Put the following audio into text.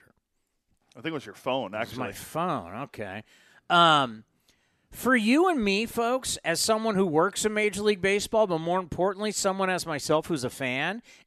I think it was your phone, it was actually. My phone, okay. Um for you and me, folks, as someone who works in Major League Baseball, but more importantly, someone as myself who's a fan,